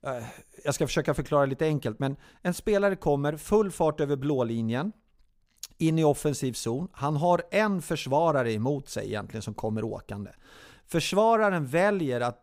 Jag ska försöka förklara lite enkelt. Men en spelare kommer, full fart över blålinjen, in i offensiv zon. Han har en försvarare emot sig egentligen som kommer åkande. Försvararen väljer att